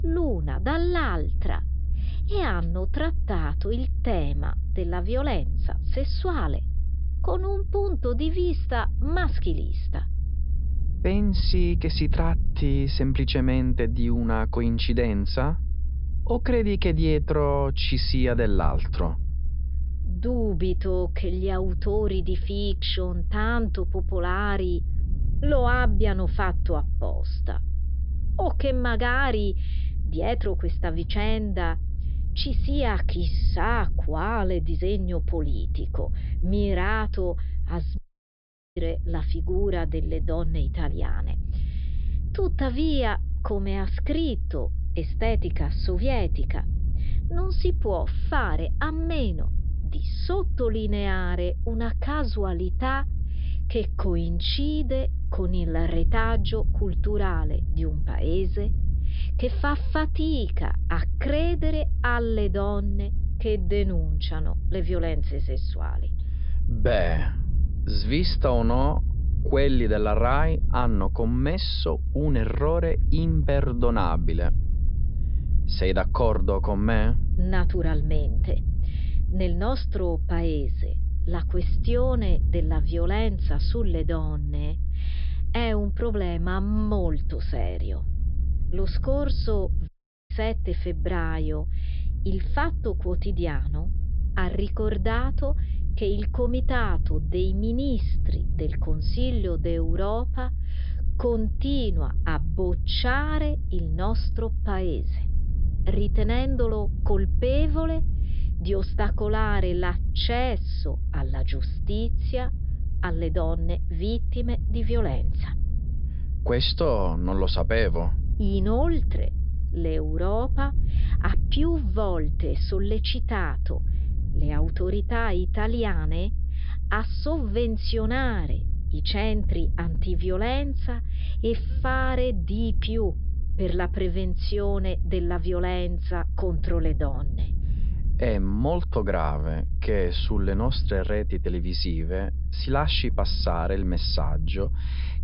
l'una dall'altra e hanno trattato il tema della violenza sessuale con un punto di vista maschilista. Pensi che si tratti semplicemente di una coincidenza o credi che dietro ci sia dell'altro? Dubito che gli autori di fiction tanto popolari lo abbiano fatto apposta o che magari dietro questa vicenda ci sia chissà quale disegno politico mirato a sminuire la figura delle donne italiane. Tuttavia, come ha scritto Estetica Sovietica, non si può fare a meno di sottolineare una casualità che coincide con il retaggio culturale di un paese che fa fatica a credere alle donne che denunciano le violenze sessuali. Beh, svista o no, quelli della RAI hanno commesso un errore imperdonabile. Sei d'accordo con me? Naturalmente. Nel nostro paese la questione della violenza sulle donne è un problema molto serio. Lo scorso 27 febbraio il Fatto Quotidiano ha ricordato che il Comitato dei Ministri del Consiglio d'Europa continua a bocciare il nostro Paese, ritenendolo colpevole di ostacolare l'accesso alla giustizia alle donne vittime di violenza. Questo non lo sapevo. Inoltre, l'Europa ha più volte sollecitato le autorità italiane a sovvenzionare i centri antiviolenza e fare di più per la prevenzione della violenza contro le donne. È molto grave che sulle nostre reti televisive si lasci passare il messaggio